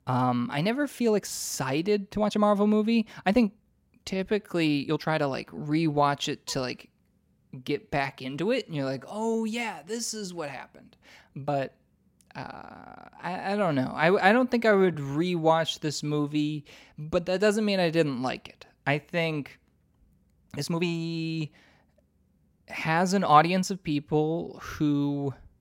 Um, I never feel excited to watch a Marvel movie. I think. Typically, you'll try to like rewatch it to like get back into it, and you're like, "Oh yeah, this is what happened." But uh, I, I don't know. I, I don't think I would rewatch this movie, but that doesn't mean I didn't like it. I think this movie has an audience of people who